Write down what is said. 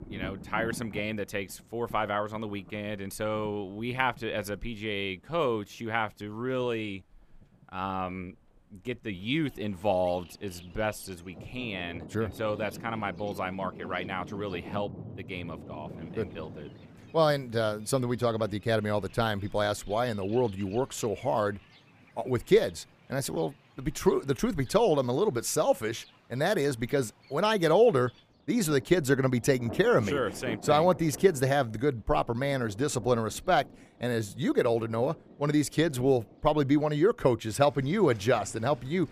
You know, tiresome game that takes four or five hours on the weekend. And so we have to, as a PGA coach, you have to really um, get the youth involved as best as we can. Sure. And so that's kind of my bullseye market right now to really help the game of golf and, and build it. Well, and uh, something we talk about the academy all the time people ask, why in the world do you work so hard with kids? And I said, well, the, be tru- the truth be told, I'm a little bit selfish. And that is because when I get older, these are the kids that are going to be taking care of me. Sure, same thing. So I want these kids to have the good, proper manners, discipline, and respect. And as you get older, Noah, one of these kids will probably be one of your coaches helping you adjust and help you